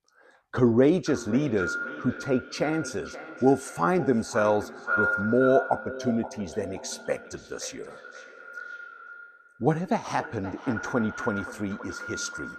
Courageous leaders who take chances will find themselves with more opportunities than expected this year. Whatever happened in 2023 is history.